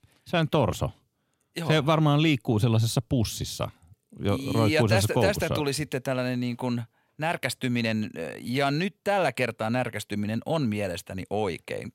se on torso. Joo. Se varmaan liikkuu sellaisessa pussissa. Jo, Roi, ja, tästä, tästä, tuli sitten tällainen niin kuin närkästyminen, ja nyt tällä kertaa närkästyminen on mielestäni oikein.